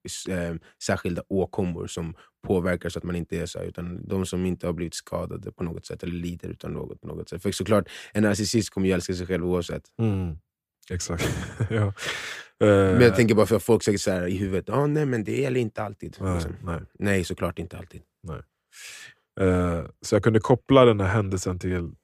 eh, särskilda åkommor som påverkar så att man inte är så, utan De som inte har blivit skadade på något sätt eller lider utan något. På något på sätt, För såklart, en narcissist kommer ju älska sig själv oavsett. Mm. Exakt. ja. Men jag tänker bara för att folk säkert i huvudet, oh, nej men det gäller inte alltid. Nej, så, nej. nej såklart inte alltid. Nej. Uh, så jag kunde koppla den här händelsen till